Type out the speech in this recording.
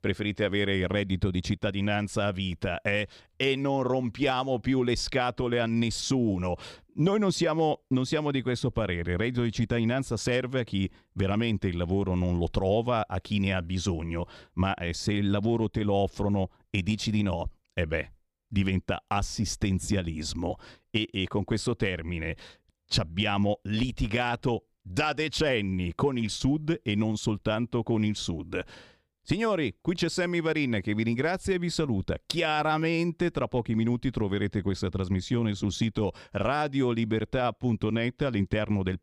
preferite avere il reddito di cittadinanza a vita eh? e non rompiamo più le scatole a nessuno. Noi non siamo, non siamo di questo parere: il reddito di cittadinanza serve a chi veramente il lavoro non lo trova, a chi ne ha bisogno, ma eh, se il lavoro te lo offrono e dici di no, e eh beh. Diventa assistenzialismo e, e con questo termine ci abbiamo litigato da decenni con il sud e non soltanto con il sud. Signori, qui c'è Sammy Varin che vi ringrazia e vi saluta. Chiaramente, tra pochi minuti troverete questa trasmissione sul sito radiolibertà.net all'interno del